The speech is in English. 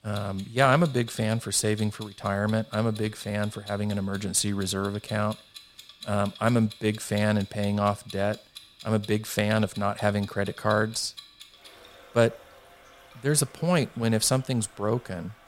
um, yeah, I'm a big fan for saving for retirement. I'm a big fan for having an emergency reserve account. Um, I'm a big fan in paying off debt. I'm a big fan of not having credit cards. But there's a point when if something's broken,